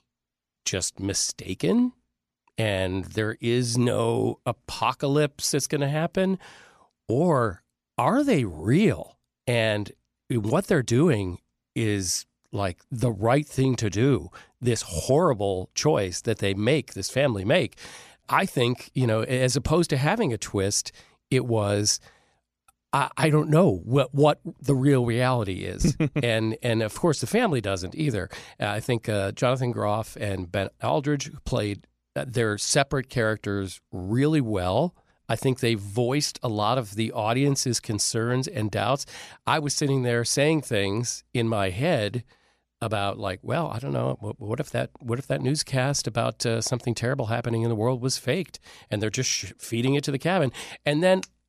just mistaken? And there is no apocalypse that's going to happen? Or are they real? And what they're doing is. Like the right thing to do, this horrible choice that they make, this family make. I think you know, as opposed to having a twist, it was I, I don't know what what the real reality is, and and of course the family doesn't either. I think uh, Jonathan Groff and Ben Aldridge played their separate characters really well. I think they voiced a lot of the audience's concerns and doubts. I was sitting there saying things in my head about like well i don't know what if that what if that newscast about uh, something terrible happening in the world was faked and they're just sh- feeding it to the cabin and then